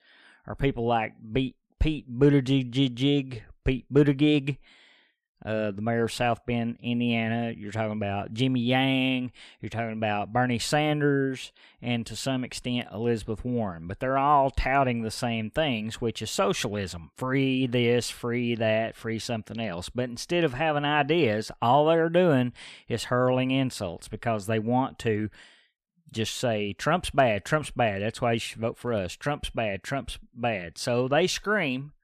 are people like pete buttigieg, pete buttigieg. Uh, the mayor of South Bend, Indiana. You're talking about Jimmy Yang. You're talking about Bernie Sanders. And to some extent, Elizabeth Warren. But they're all touting the same things, which is socialism. Free this, free that, free something else. But instead of having ideas, all they're doing is hurling insults because they want to just say, Trump's bad, Trump's bad. That's why you should vote for us. Trump's bad, Trump's bad. So they scream